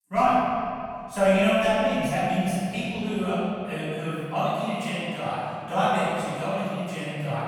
right so you know what that means that means that people who are who are on a ketogenic diet diabetics who go on a ketogenic diet